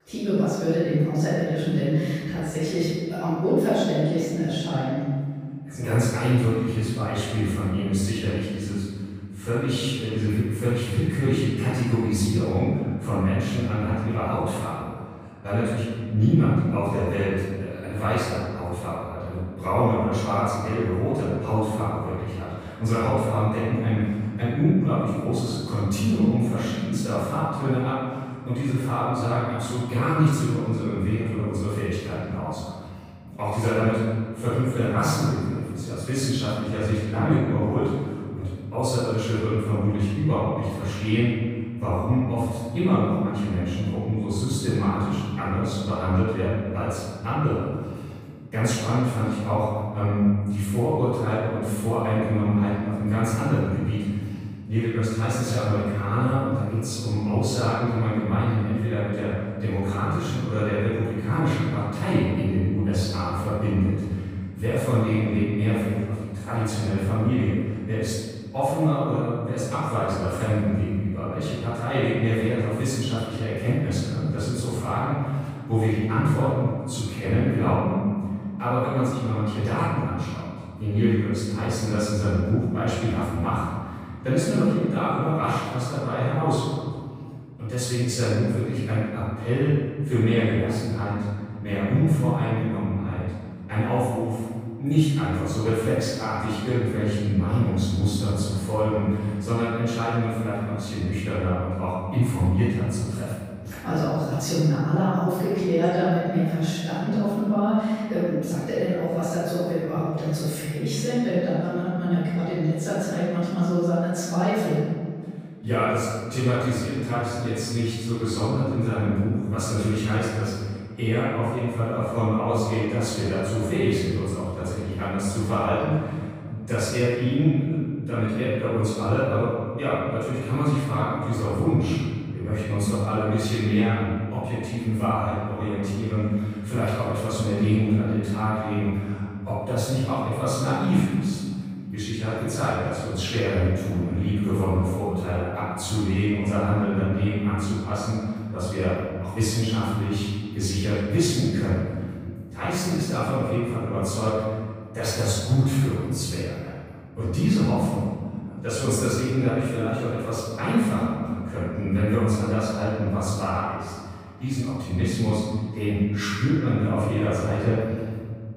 Was würde den Außerirdischen denn tatsächlich am unverständlichsten erscheinen? Ein ganz eindrückliches Beispiel von ihm ist sicherlich dieses völlig, diese völlig willkürliche Kategorisierung von Menschen anhand ihrer Hautfarbe weil natürlich niemand auf der Welt eine weiße Hautfarbe hat, eine braune oder schwarze, gelbe, rote Hautfarbe wirklich hat. Unsere Hautfarben decken ein, ein unglaublich großes Kontinuum verschiedenster Farbtöne ab und diese Farben sagen absolut gar nichts über unseren Wert oder unsere Fähigkeiten aus. Auch dieser damit verknüpfte Rassenbegriff ist ja aus wissenschaftlicher Sicht lange überholt und Außerirdische würden vermutlich überhaupt nicht verstehen, Warum oft immer noch manche Menschengruppen so systematisch anders behandelt werden als andere. Ganz spannend fand ich auch ähm, die Vorurteile und Voreingenommenheiten auf einem ganz anderen Gebiet. Neil deGrasse Tyson ist ja Amerikaner und da geht es um Aussagen, die man gemeinhin entweder mit der demokratischen oder der republikanischen Partei in den USA verbindet. Wer von denen legt mehr Wert auf die traditionelle Familie? Wer ist Offener oder wer es abweisender Fremden gegenüber? Welche Partei legt mehr Wert auf wissenschaftliche Erkenntnisse? Das sind so Fragen, wo wir die Antworten zu kennen glauben. Aber wenn man sich mal manche Daten anschaut, wie Neil deGrasse Tyson das in seinem Buch beispielhaft macht, dann ist man doch hier und da überrascht, was dabei herauskommt. Und deswegen ist sein Buch wirklich ein Appell für mehr Gelassenheit, mehr Unvoreingenommenheit, ein Aufruf nicht einfach so reflexartig irgendwelchen Meinungsmustern zu folgen, sondern Entscheidungen vielleicht mal ein bisschen nüchterner und auch informierter zu treffen. Also auch rationaler, aufgeklärter, mit mehr Verstand offenbar. Ähm, sagt er denn auch was dazu, ob wir überhaupt dazu fähig sind? Denn daran hat man ja gerade in letzter Zeit manchmal so seine Zweifel. Ja, das thematisiert Tyson jetzt nicht so gesondert in seinem Buch, was natürlich heißt, dass er auf jeden Fall davon ausgeht, dass wir dazu fähig sind, uns auch tatsächlich anders zu verhalten. Das ehrt ihn, damit ehrt er uns alle, aber ja, natürlich kann man sich fragen, ob dieser Wunsch, wir möchten uns doch alle ein bisschen mehr an objektiven Wahrheiten orientieren, vielleicht auch etwas mehr Demut an den Tag legen, ob das nicht auch etwas naiv ist. Die Geschichte hat gezeigt, dass wir uns schwer damit tun, liebgewonnene Vorurteile abzulegen, unser Handeln dann dem anzupassen, was wir auch wissenschaftlich gesichert wissen können. Tyson ist davon auf jeden Fall überzeugt, dass das gut für uns wäre. Und diese Hoffnung, dass wir uns das Leben dadurch vielleicht auch etwas einfacher machen könnten, wenn wir uns an das halten, was wahr ist, diesen Optimismus, den spürt man hier auf jeder Seite,